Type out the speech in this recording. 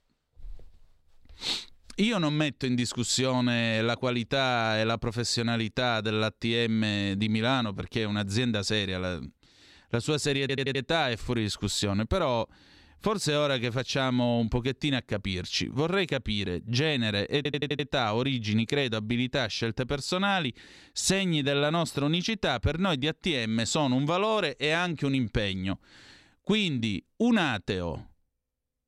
Io non metto in discussione la qualità e la professionalità dell'ATM di Milano perché è un'azienda seria, la, la sua serietà è fuori discussione, però forse è ora che facciamo un pochettino a capirci. Vorrei capire genere, età, origini, credo, abilità, scelte personali, segni della nostra unicità, per noi di ATM sono un valore e anche un impegno. Quindi un ateo...